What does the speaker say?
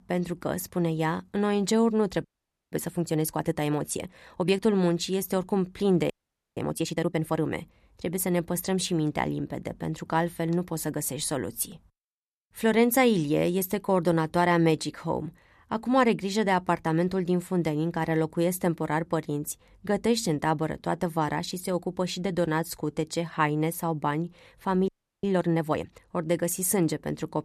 pentru că, spune ea, în ONG-uri nu trebuie să funcționezi cu atâta emoție. Obiectul muncii este oricum plin de emoție și te rupe în fărâme trebuie să ne păstrăm și mintea limpede, pentru că altfel nu poți să găsești soluții. Florența Ilie este coordonatoarea Magic Home. Acum are grijă de apartamentul din fundeni în care locuiesc temporar părinți, gătește în tabără toată vara și se ocupă și de donați scutece, haine sau bani familiilor în nevoie, ori de găsi sânge pentru